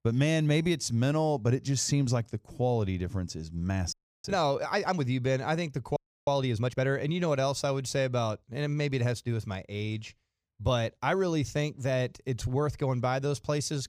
but man, maybe it's mental, but it just seems like the quality difference is massive. No, I, I'm with you, Ben. I think the quality is much better. And you know what else I would say about? And maybe it has to do with my age, but I really think that it's worth going by those places